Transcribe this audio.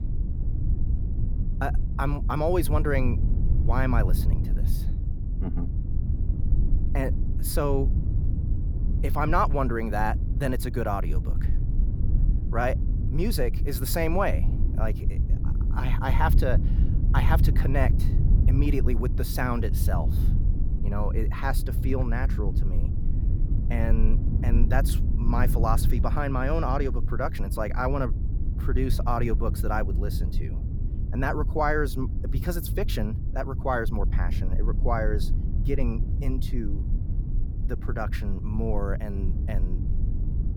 I, I'm I'm always wondering why am I listening to this? hmm and so if i'm not wondering that then it's a good audiobook right music is the same way like I, I have to i have to connect immediately with the sound itself you know it has to feel natural to me and and that's my philosophy behind my own audiobook production it's like i want to produce audiobooks that i would listen to and that requires, because it's fiction, that requires more passion. It requires getting into the production more, and and